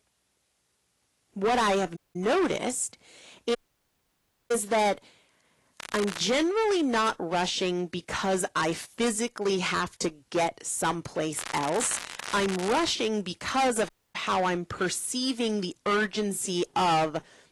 What I have noticed is that. I'm generally not rushing because I physically have to get someplace else. I'm rushing because of how I'm perceiving the urgency of